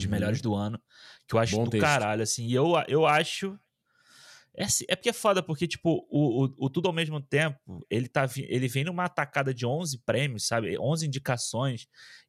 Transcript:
melhores do ano. Que eu acho Bom Do texto. caralho, assim. E eu, eu acho. É, é porque é foda, porque, tipo, o, o, o tudo ao mesmo tempo, ele tá ele vem numa atacada de 11 prêmios, sabe? 11 indicações,